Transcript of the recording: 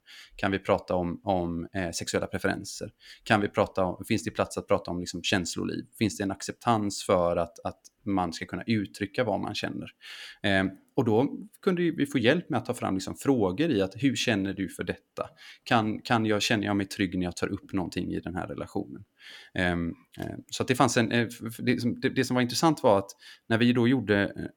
Kan vi prata om, om sexuella preferenser? Kan vi prata om, finns det plats att prata om liksom känsloliv? Finns det en acceptans för att, att man ska kunna uttrycka vad man känner. Och då kunde vi få hjälp med att ta fram liksom frågor i att hur känner du för detta? Kan, kan jag känna mig trygg när jag tar upp någonting i den här relationen? Så att det fanns en... Det som var intressant var att när vi då gjorde...